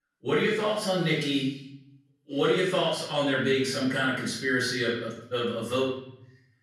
What are your thoughts on Nikki? What are your thoughts on there being some kind of conspiracy of, of, of a vote?